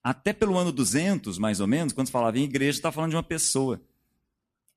até pelo ano 200, mais ou menos, quando falava em igreja, está falando de uma pessoa.